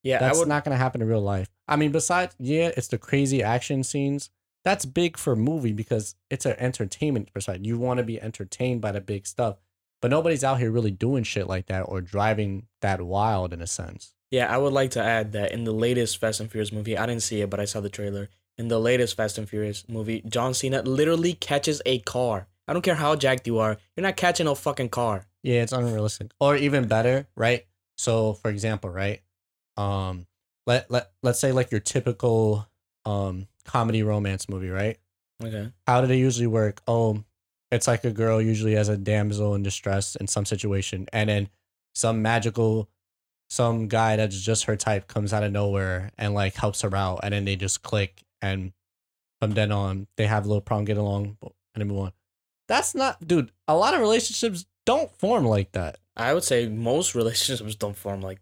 Yeah, that's would- not going to happen in real life. I mean, besides, yeah, it's the crazy action scenes. That's big for a movie because it's an entertainment perspective. You want to be entertained by the big stuff. But nobody's out here really doing shit like that or driving that wild in a sense. Yeah, I would like to add that in the latest Fast and Furious movie, I didn't see it, but I saw the trailer. In the latest Fast and Furious movie, John Cena literally catches a car. I don't care how jacked you are, you're not catching a fucking car. Yeah, it's unrealistic. Or even better, right? So for example, right? Um, let let let's say like your typical um comedy romance movie right okay how do they usually work oh it's like a girl usually has a damsel in distress in some situation and then some magical some guy that's just her type comes out of nowhere and like helps her out and then they just click and from then on they have a little problem get along and then move on that's not dude a lot of relationships don't form like that i would say most relationships don't form like